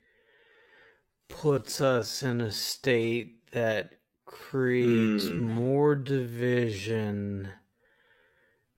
Puts us in a state that creates mm. more division